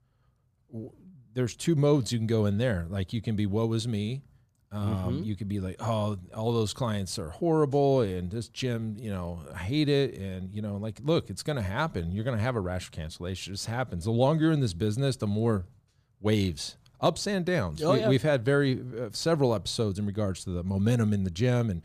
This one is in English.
There's two modes you can go in there. Like you can be, "What was me?" Um, mm-hmm. You could be like, "Oh, all those clients are horrible, and this gym, you know, I hate it." And you know, like, look, it's going to happen. You're going to have a rash of cancellations. It just happens. The longer you're in this business, the more waves ups and downs oh, yeah. we've had very uh, several episodes in regards to the momentum in the gym and